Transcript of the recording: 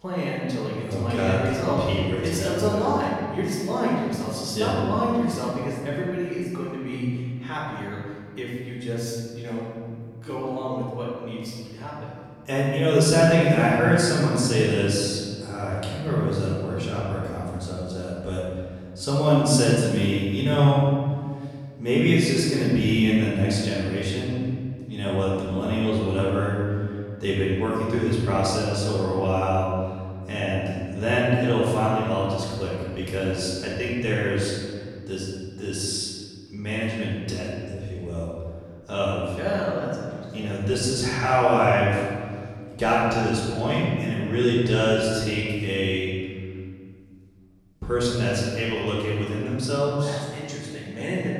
till i get to oh my God, end result the P words it's, are coming it's a back. lie you're just lying to yourself so stop yeah. lying to yourself because everybody is going to be happier if you just you know go along with what needs to happen and you know the sad thing, and I heard someone say this. Uh, I can't remember if it was at a workshop or a conference I was at, but someone said to me, you know, maybe it's just going to be in the next generation. You know, with the millennials, whatever they've been working through this process over a while, and then it'll finally all just click because I think there's this this management debt, if you will, of oh, that's interesting. You know, this is how I've gotten to this point and it really does take a person that's able to look at within themselves that's interesting management